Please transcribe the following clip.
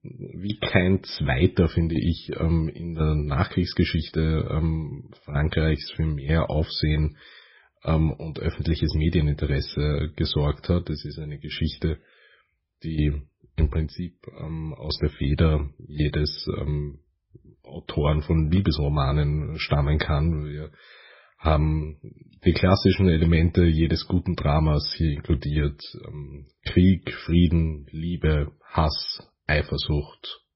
wie kein zweiter, finde ich, ähm, in der Nachkriegsgeschichte ähm, Frankreichs für mehr Aufsehen ähm, und öffentliches Medieninteresse gesorgt hat. Das ist eine Geschichte, die im Prinzip ähm, aus der Feder jedes ähm, Autoren von Liebesromanen stammen kann. Wir haben die klassischen Elemente jedes guten Dramas hier inkludiert. Krieg, Frieden, Liebe, Hass, Eifersucht